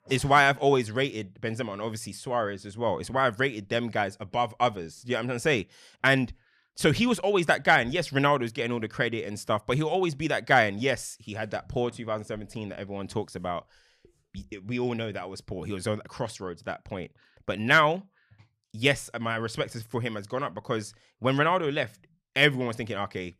It's why I've always rated Benzema and obviously Suarez as well. It's why I've rated them guys above others. You know what I'm trying to say? And so he was always that guy. And yes, ronaldo's getting all the credit and stuff, but he'll always be that guy. And yes, he had that poor 2017 that everyone talks about we all know that was poor he was on a crossroads at that point but now yes my respect for him has gone up because when ronaldo left everyone was thinking okay